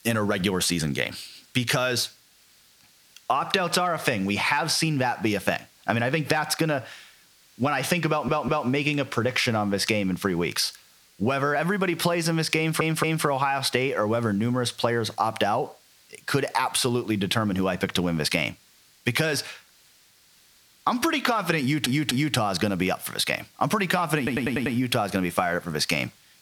in a regular season game. Because opt-outs are a thing. We have seen that be a thing. I mean, I think that's going to, when I think about making a prediction on this game in three weeks, whether everybody plays in this game for Ohio State or whether numerous players opt out, it could absolutely determine who I pick to win this game. Because I'm pretty confident Utah is going to be up for this game. I'm pretty confident Utah is going to be fired up for this game.